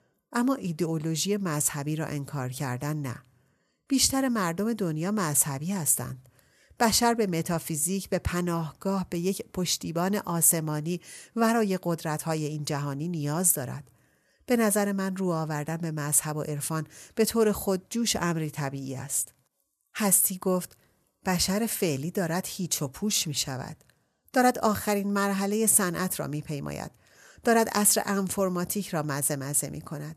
اما ایدئولوژی مذهبی را انکار کردن نه. بیشتر مردم دنیا مذهبی هستند. بشر به متافیزیک به پناهگاه به یک پشتیبان آسمانی ورای قدرت های این جهانی نیاز دارد. به نظر من رو آوردن به مذهب و عرفان به طور خود جوش امری طبیعی است. هستی گفت بشر فعلی دارد هیچ و پوش می شود. دارد آخرین مرحله صنعت را می پیماید. دارد اصر انفرماتیک را مزه مزه می